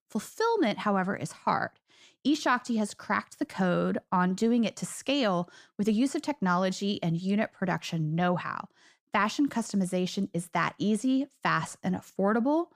Fulfillment, however, is hard. Eshakti has cracked the code on doing it to scale with the use of technology and unit production know-how." Fashion customization is that easy, fast, and affordable.